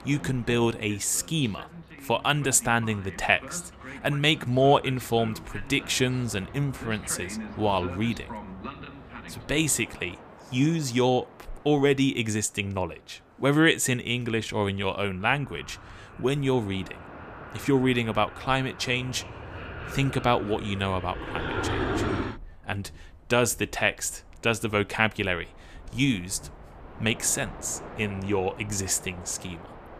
you can build a schema for understanding the text and make more informed predictions and inferences while reading. So basically, use your already existing knowledge, whether it's in English or in your own language, when you're reading. If you're reading about climate change, Think about what you know about climate change. And does the text, does the vocabulary used make sense in your existing schema?